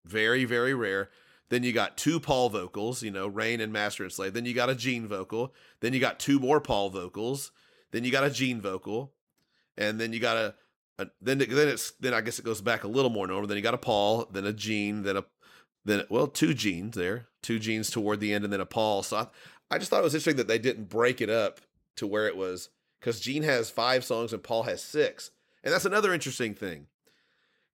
very very rare then you got two paul vocals you know rain and master and slave then you got a gene vocal then you got two more paul vocals then you got a gene vocal and then you got a, a then then it's then i guess it goes back a little more normal then you got a paul then a gene then a then well two genes there two genes toward the end and then a paul so i, I just thought it was interesting that they didn't break it up to where it was cuz Gene has 5 songs and Paul has 6. And that's another interesting thing.